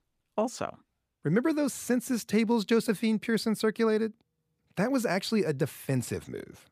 also. Remember those census tables Josephine Pearson circulated? That was actually a defensive move.